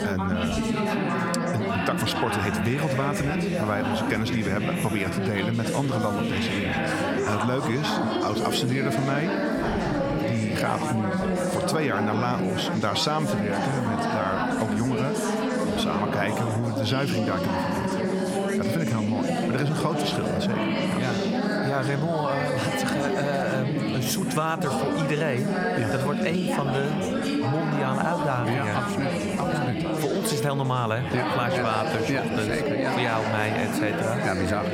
een, een, een, een tak van sport. Dat heet Wereldwaternet. Waar wij onze mm-hmm. kennis die we hebben. Proberen te delen met andere landen op deze wereld. En het leuke is, een oud afstudeerder van mij. Die gaat nu voor twee jaar naar Laos. Om daar samen te werken met daar ook jongeren. Om samen te kijken hoe we de zuivering daar kunnen verbeteren. Ja, dat vind ik heel mooi. Maar er is een groot verschil, zeker. Ja, ja, ja Raymond, uh, laat ik zeggen: uh, um, zoet water voor iedereen. Ja. Dat wordt een van de mondiale uitdagingen. Ja, absoluut. absoluut. Ja. Voor ons is het heel normaal, hè? Ja. Glaasje ja. water, ochtends, ja, ja. voor jou, ja. mij, et cetera. Ja, bizar.